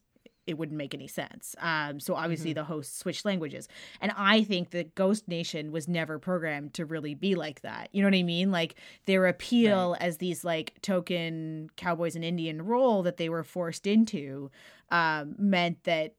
It wouldn't make any sense. Um, so obviously mm-hmm. the host switched languages, and I think that Ghost Nation was never programmed to really be like that. You know what I mean? Like their appeal right. as these like token cowboys and Indian role that they were forced into um, meant that